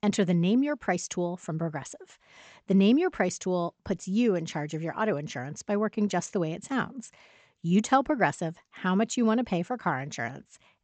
Enter the Name Your Price tool from Progressive. The Name Your Price tool puts you in charge of your auto insurance by working just the way it sounds. You tell Progressive how much you want to pay for car insurance,